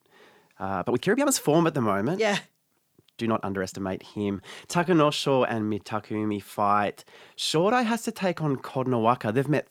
but with Kiribayama's form at the moment, yeah. Do not underestimate him. Takanosho and Mitakumi fight. Shodai has to take on Kodnawaka. They've met